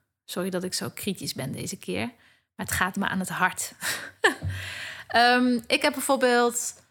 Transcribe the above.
Sorry dat ik zo kritisch ben deze keer. Maar het gaat me aan het hart. um, ik heb bijvoorbeeld